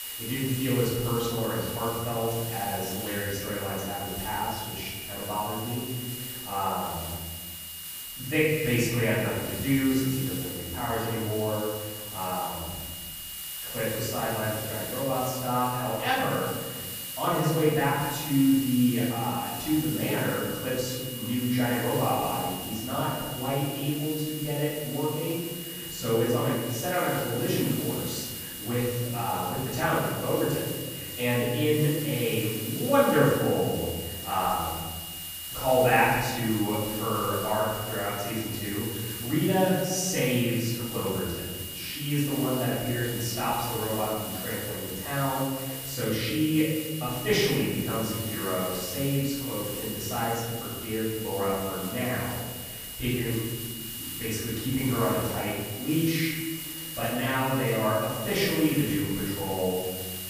It didn't feel as personal or as heartfelt as Larry storylines have in the past, which kind of bothered me. Um, Vic basically had nothing to do since he doesn't have any powers anymore. Um, Cliff was sidelined with the giant robot stuff. However. On his way back to the uh, to the manor, Cliff's new giant robot body, he's not quite able to get it working, so it's on a set on a collision course with uh, with the town, with Cloverton, and in a wonderful um, callback to her arc throughout season two, Rita saves Cloverton. She is the one that appears and stops the robot from trampling the town. So she officially becomes a hero saves cloverton decides to forgive laura for now peaking, basically keeping her on a tight leash but now they are officially the doom patrol